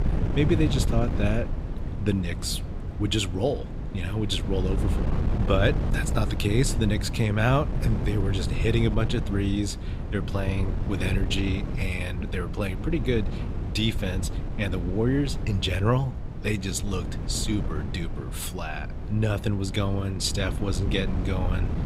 maybe they just thought that the Knicks would just roll, you know, would just roll over for them. But that's not the case. The Knicks came out and they were just hitting a bunch of threes. They're playing with energy and they were playing pretty good defense. And the Warriors in general, they just looked super duper flat. Nothing was going, Steph wasn't getting going.